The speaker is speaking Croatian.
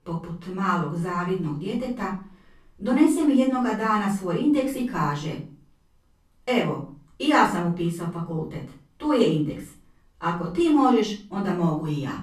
poput malog zavidnog djeteta, donese mi jednoga dana svoj indeks i kaže Evo, i ja sam upisao fakultet, tu je indeks. Ako ti možeš, onda mogu i ja.